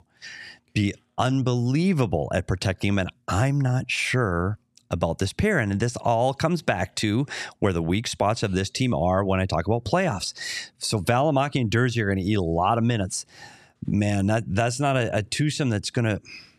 be unbelievable at protecting him and i'm not sure about this pair, and this all comes back to where the weak spots of this team are. When I talk about playoffs, so Valamaki and Durzi are going to eat a lot of minutes. Man, that that's not a, a twosome that's going to